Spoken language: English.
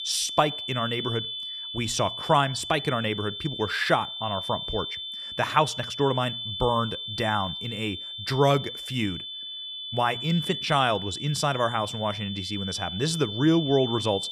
spike in our neighborhood. We saw crime spike in our neighborhood. People were shot on our front porch. The house next door to mine burned down in a drug feud. Why infant child was inside of our house in Washington D.C. when this happened? This is the real world results